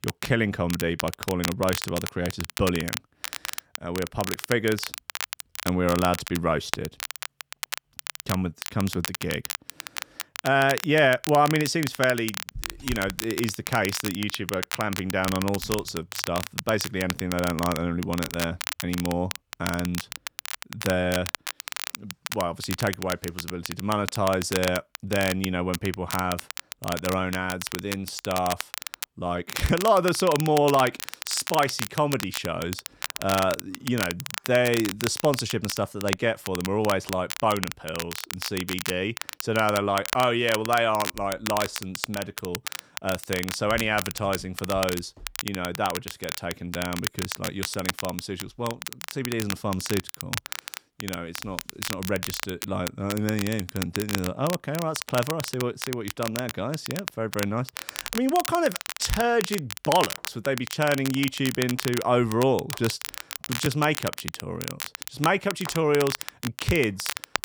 You're killing comedy by calling a roast of other creators bullying. Uh, we are public figures and we are allowed to be roasted. Come with, comes with the gig. Uh, yeah well i mean it seems fairly you know it is the case that youtube are clamping down on all sorts of stuff basically anything they don't like they don't really want it there anymore and they're well obviously take away people's ability to monetize it then you know when people have like their own ads within stuff like a lot of the sort of more like spicy comedy shows uh, you know, they the sponsorship and stuff that they get for them are always like boner pills and CBD. So now they're like, oh yeah, well they aren't like licensed medical uh, things. So any advertising for those, you know, that would just get taken down because like you're selling pharmaceuticals. Well, CBD isn't a pharmaceutical. You know, it's not it's not a register like yeah. Oh, okay, well, that's clever. I see what see what you've done there, guys. Yeah, very very nice. I mean, what kind of turgid bollocks would they be turning YouTube into overall? Just, just makeup tutorials, just makeup tutorials, and kids